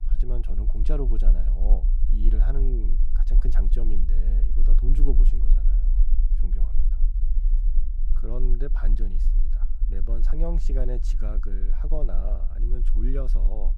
하지만 저는 공짜로 보잖아요. 이 일을 하는 가장 큰 장점인데 이거 다돈 주고 보신 거잖아요. 존경합니다. 그런데 반전이 있습니다. 매번 상영 시간에 지각을 하거나 아니면 졸려서